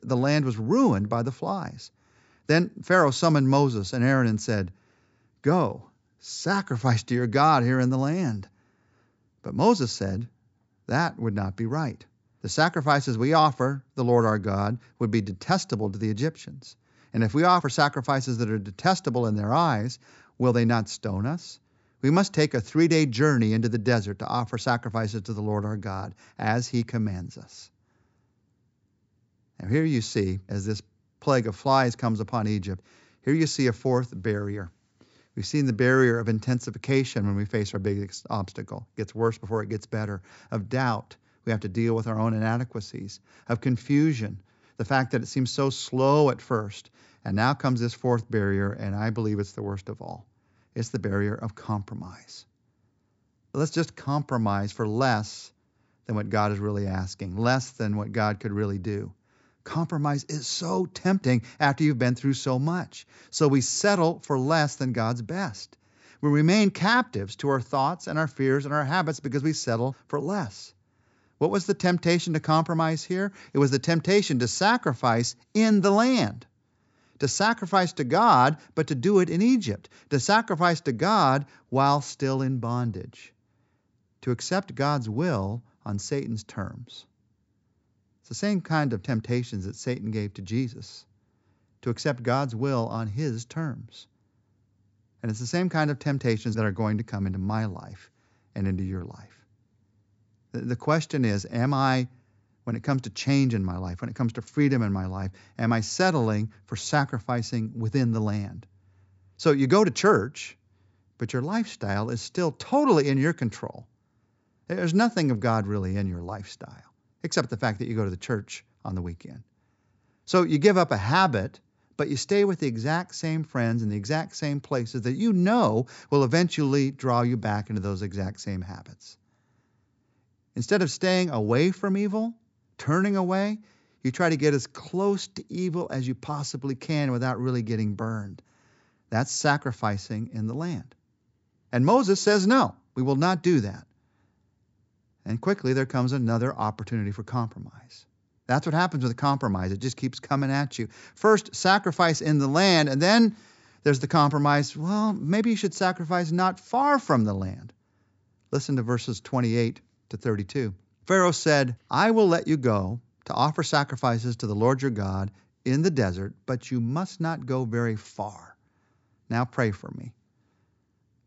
the land was ruined by the flies. Then Pharaoh summoned Moses and Aaron and said, Go, sacrifice to your God here in the land. But Moses said, That would not be right. The sacrifices we offer the Lord our God would be detestable to the Egyptians and if we offer sacrifices that are detestable in their eyes will they not stone us we must take a three-day journey into the desert to offer sacrifices to the lord our god as he commands us. and here you see as this plague of flies comes upon egypt here you see a fourth barrier we've seen the barrier of intensification when we face our biggest obstacle it gets worse before it gets better of doubt we have to deal with our own inadequacies of confusion. The fact that it seems so slow at first, and now comes this fourth barrier, and I believe it's the worst of all. It's the barrier of compromise. Let's just compromise for less than what God is really asking, less than what God could really do. Compromise is so tempting after you've been through so much. So we settle for less than God's best. We remain captives to our thoughts and our fears and our habits because we settle for less. What was the temptation to compromise here? It was the temptation to sacrifice in the land, to sacrifice to God, but to do it in Egypt, to sacrifice to God while still in bondage, to accept God's will on Satan's terms. It's the same kind of temptations that Satan gave to Jesus, to accept God's will on his terms. And it's the same kind of temptations that are going to come into my life and into your life. The question is, am I, when it comes to change in my life, when it comes to freedom in my life, am I settling for sacrificing within the land? So you go to church, but your lifestyle is still totally in your control. There's nothing of God really in your lifestyle, except the fact that you go to the church on the weekend. So you give up a habit, but you stay with the exact same friends in the exact same places that you know will eventually draw you back into those exact same habits. Instead of staying away from evil, turning away, you try to get as close to evil as you possibly can without really getting burned. That's sacrificing in the land. And Moses says, no, we will not do that. And quickly there comes another opportunity for compromise. That's what happens with compromise, it just keeps coming at you. First, sacrifice in the land, and then there's the compromise. Well, maybe you should sacrifice not far from the land. Listen to verses 28. To 32. Pharaoh said, I will let you go to offer sacrifices to the Lord your God in the desert, but you must not go very far. Now pray for me.